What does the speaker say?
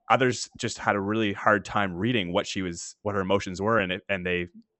others just had a really hard time reading what she was, what her emotions were, and it, and they